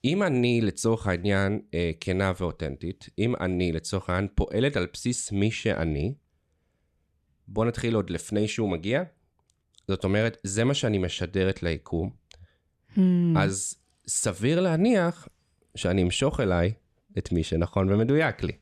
אם אני, לצורך העניין, כנה ואותנטית, אם אני, לצורך העניין, פועלת על בסיס מי שאני, בוא נתחיל עוד לפני שהוא מגיע. זאת אומרת, זה מה שאני משדרת ליקום. Mm. אז סביר להניח שאני אמשוך אליי את מי שנכון ומדויק לי.